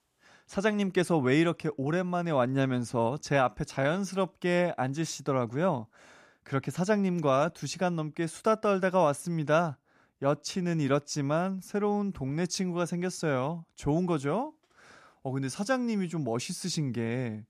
사장님께서 왜 이렇게 오랜만에 왔냐면서 제 앞에 자연스럽게 앉으시더라고요. 그렇게 사장님과 두 시간 넘게 수다 떨다가 왔습니다. 여친은 잃었지만 새로운 동네 친구가 생겼어요. 좋은 거죠? 어, 근데 사장님이 좀 멋있으신 게